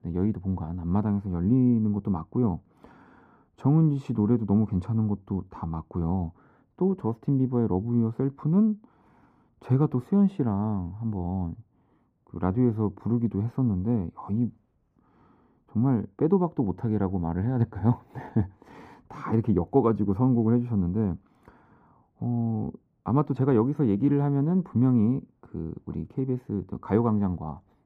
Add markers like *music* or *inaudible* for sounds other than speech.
네, 여의도 본관 앞마당에서 열리는 것도 맞고요. 정은지 씨 노래도 너무 괜찮은 것도 다 맞고요. 또 저스틴 비버의 러브 유어 셀프는 제가 또수현 씨랑 한번 그 라디오에서 부르기도 했었는데 이 정말 빼도 박도 못하게라고 말을 해야 될까요? *laughs* 다 이렇게 엮어가지고 선곡을 해주셨는데 어 아마 또 제가 여기서 얘기를 하면은 분명히 그 우리 KBS 가요광장과